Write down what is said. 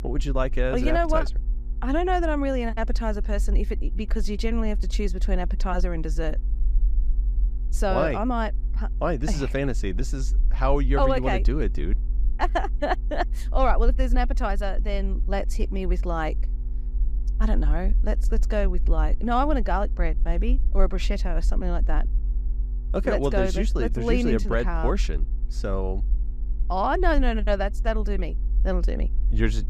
What would you like as well, you an know appetizer? What? I don't know that I'm really an appetizer person, if it because you generally have to choose between appetizer and dessert. So Why? I might. Uh, this okay. is a fantasy? This is how you, ever oh, okay. you want to do it, dude. All right. Well, if there's an appetizer, then let's hit me with like, I don't know. Let's let's go with like. No, I want a garlic bread, maybe or a bruschetta or something like that. Okay. Well, there's let's, usually let's there's usually a bread portion. So. Oh no no no no that's that'll do me that'll do me you're just